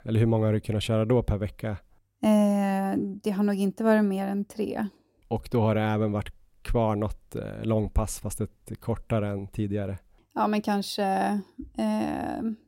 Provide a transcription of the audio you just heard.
eller hur många har du kunnat köra då per vecka? Eh, det har nog inte varit mer än tre. Och då har det även varit kvar något eh, långpass, fast ett kortare än tidigare? Ja men kanske